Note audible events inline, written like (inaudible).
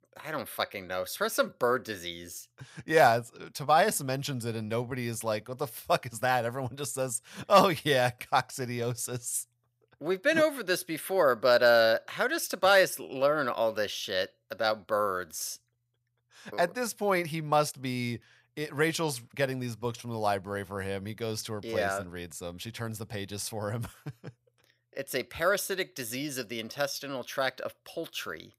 i don't fucking know some bird disease yeah uh, Tobias mentions it and nobody is like what the fuck is that everyone just says oh yeah coccidiosis we've been over this before but uh how does Tobias learn all this shit about birds at this point he must be it, rachel's getting these books from the library for him he goes to her place yeah. and reads them she turns the pages for him (laughs) It's a parasitic disease of the intestinal tract of poultry.